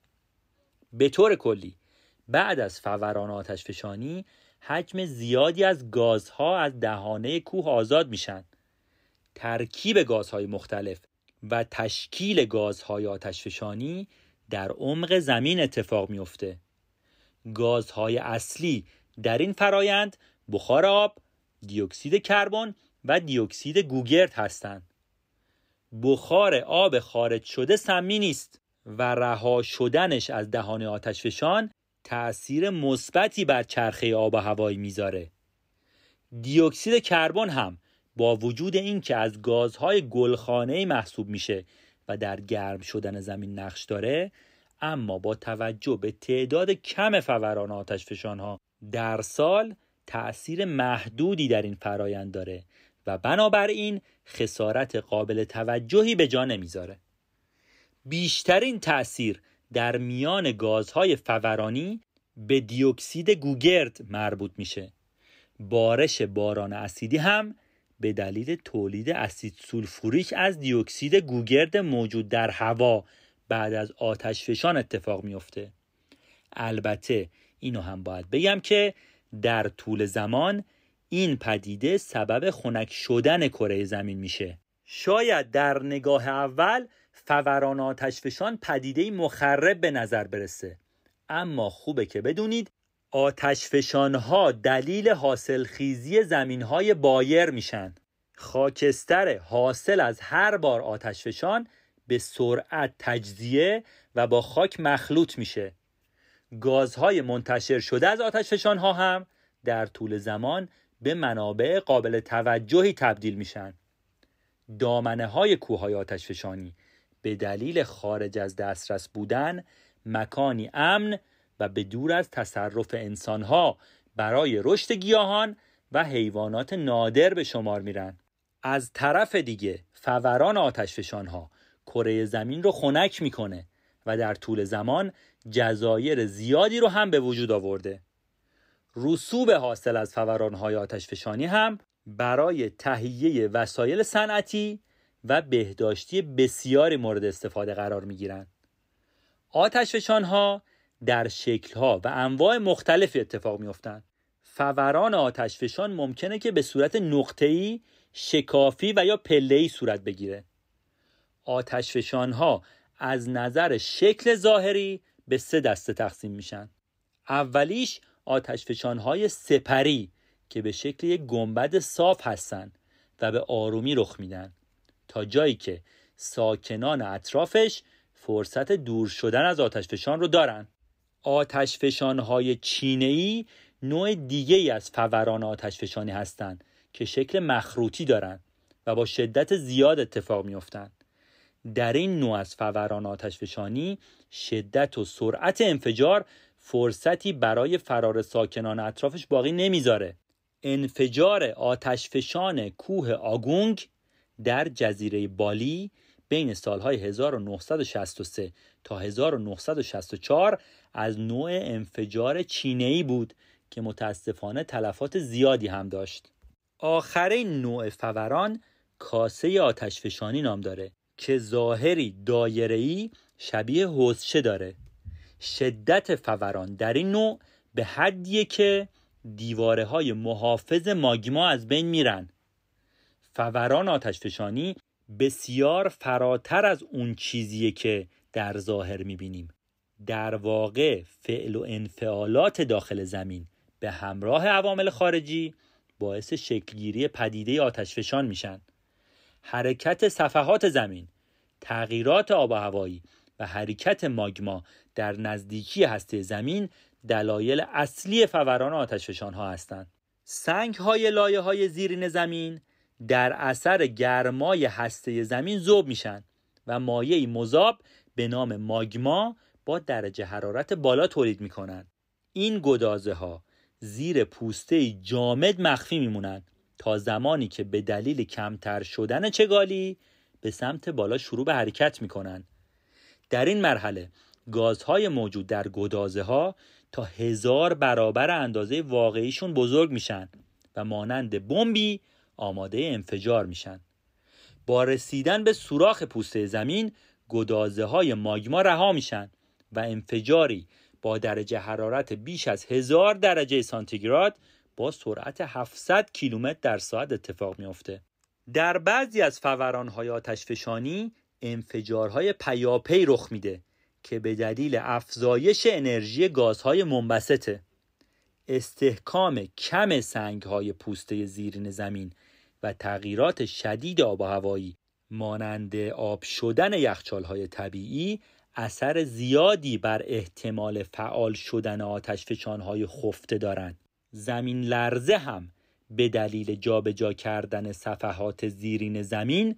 به طور کلی بعد از فوران آتش فشانی حجم زیادی از گازها از دهانه کوه آزاد میشن. ترکیب گازهای مختلف و تشکیل گازهای آتش فشانی در عمق زمین اتفاق میفته. گازهای اصلی در این فرایند بخار آب، دیوکسید کربن و دیوکسید گوگرد هستند. بخار آب خارج شده سمی نیست و رها شدنش از دهان آتش فشان تأثیر مثبتی بر چرخه آب و هوایی میذاره. دیوکسید کربن هم با وجود اینکه از گازهای گلخانه محسوب میشه و در گرم شدن زمین نقش داره اما با توجه به تعداد کم فوران آتش ها در سال تأثیر محدودی در این فرایند داره و بنابراین خسارت قابل توجهی به جا نمیذاره. بیشترین تأثیر در میان گازهای فورانی به دیوکسید گوگرد مربوط میشه. بارش باران اسیدی هم به دلیل تولید اسید سولفوریک از دیوکسید گوگرد موجود در هوا بعد از آتش فشان اتفاق میفته. البته اینو هم باید بگم که در طول زمان این پدیده سبب خنک شدن کره زمین میشه. شاید در نگاه اول فوران آتشفشان پدیده مخرب به نظر برسه. اما خوبه که بدونید، آتشفشان ها دلیل حاصل خیزی زمین های بایر میشن. خاکستر حاصل از هر بار آتشفشان به سرعت تجزیه و با خاک مخلوط میشه. گازهای منتشر شده از آتششان ها هم در طول زمان، به منابع قابل توجهی تبدیل میشن دامنههای کوههای آتشفشانی به دلیل خارج از دسترس بودن مکانی امن و به دور از تصرف انسانها برای رشد گیاهان و حیوانات نادر به شمار میرند از طرف دیگه فوران ها کره زمین رو خنک میکنه و در طول زمان جزایر زیادی رو هم به وجود آورده رسوب حاصل از فورانهای آتش فشانی هم برای تهیه وسایل صنعتی و بهداشتی بسیاری مورد استفاده قرار می گیرند. آتش فشان ها در شکل ها و انواع مختلفی اتفاق می افتن. فوران آتش فشان ممکنه که به صورت نقطه‌ای، شکافی و یا پله‌ای صورت بگیره. آتش فشان ها از نظر شکل ظاهری به سه دسته تقسیم میشن. اولیش های سپری که به شکل یک گنبد صاف هستند و به آرومی رخ میدن تا جایی که ساکنان اطرافش فرصت دور شدن از آتشفشان را دارند آتش های چینه ای نوع دیگری از فوران آتشفشانی هستند که شکل مخروطی دارند و با شدت زیاد اتفاق میافتند در این نوع از فوران آتشفشانی شدت و سرعت انفجار فرصتی برای فرار ساکنان اطرافش باقی نمیذاره انفجار آتشفشان کوه آگونگ در جزیره بالی بین سالهای 1963 تا 1964 از نوع انفجار چینی بود که متاسفانه تلفات زیادی هم داشت آخرین نوع فوران کاسه آتشفشانی نام داره که ظاهری دایرهی شبیه حوزشه داره شدت فوران در این نوع به حدیه که دیواره های محافظ ماگما از بین میرن فوران آتشفشانی بسیار فراتر از اون چیزیه که در ظاهر میبینیم در واقع فعل و انفعالات داخل زمین به همراه عوامل خارجی باعث شکلگیری پدیده آتشفشان فشان میشن حرکت صفحات زمین تغییرات آب و هوایی و حرکت ماگما در نزدیکی هسته زمین دلایل اصلی فوران آتشفشان ها هستند. سنگ های لایه های زیرین زمین در اثر گرمای هسته زمین زوب میشن و مایه مذاب به نام ماگما با درجه حرارت بالا تولید کنند. این گدازه ها زیر پوسته جامد مخفی میمونند تا زمانی که به دلیل کمتر شدن چگالی به سمت بالا شروع به حرکت میکنند در این مرحله گازهای موجود در گدازه ها تا هزار برابر اندازه واقعیشون بزرگ میشن و مانند بمبی آماده انفجار میشن با رسیدن به سوراخ پوسته زمین گدازه های ماگما رها میشن و انفجاری با درجه حرارت بیش از هزار درجه سانتیگراد با سرعت 700 کیلومتر در ساعت اتفاق میفته در بعضی از فوران های آتش فشانی انفجارهای پیاپی رخ میده که به دلیل افزایش انرژی گازهای منبسطه استحکام کم سنگهای پوسته زیرین زمین و تغییرات شدید آب و هوایی مانند آب شدن یخچالهای طبیعی اثر زیادی بر احتمال فعال شدن آتش فشانهای خفته دارند. زمین لرزه هم به دلیل جابجا جا کردن صفحات زیرین زمین